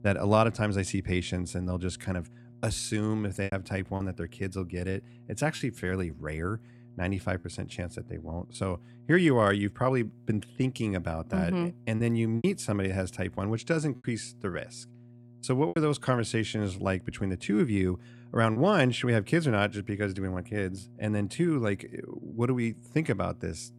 that a lot of times I see patients and they'll just kind of assume if they have type 1 that their kids will get it. It's actually fairly rare, 95% chance that they won't. So here you are, you've probably been thinking about that. Mm-hmm. And then you meet somebody that has type 1, which does increase the risk. So, what were those conversations like between the two of you around one? Should we have kids or not? Just because do we want kids? And then two, like, what do we think about this